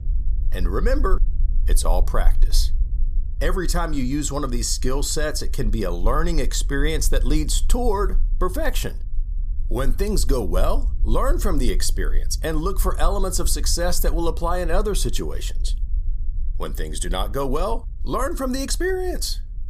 and remember, it's all practice. Every time you use one of these skill sets, it can be a learning experience that leads toward perfection. When things go well, learn from the experience and look for elements of success that will apply in other situations. When things do not go well, learn from the experience